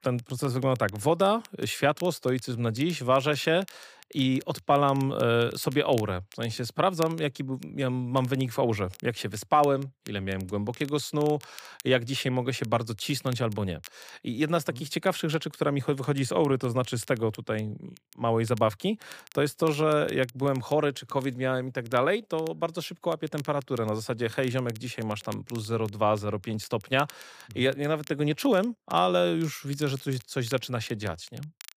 ten proces wygląda tak. Woda, światło, stoicyzm na dziś, ważę się i odpalam sobie aurę. W sensie sprawdzam, jaki mam wynik w aurze. Jak się wyspałem, ile miałem głębokiego snu, jak dzisiaj mogę się bardzo cisnąć albo nie. I jedna z takich ciekawszych rzeczy, która mi wychodzi z aury, to znaczy z tego tutaj małej zabawki, to jest to, że jak byłem czy COVID miałem i tak dalej? To bardzo szybko łapię temperaturę. Na zasadzie hej ziomek, dzisiaj masz tam plus 0,2, 0,5 stopnia. I ja nawet tego nie czułem, ale już widzę, że coś, coś zaczyna się dziać. Nie?